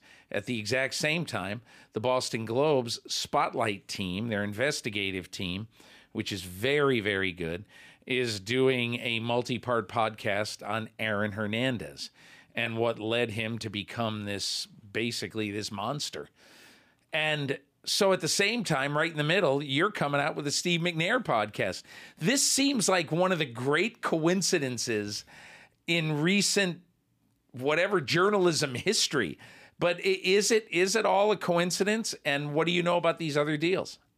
At the exact same time, the Boston Globe's Spotlight team, their investigative team, which is very, very good, is doing a multi part podcast on Aaron Hernandez and what led him to become this basically this monster. And. So, at the same time, right in the middle, you're coming out with a Steve McNair podcast. This seems like one of the great coincidences in recent whatever journalism history. But is it, is it all a coincidence? And what do you know about these other deals?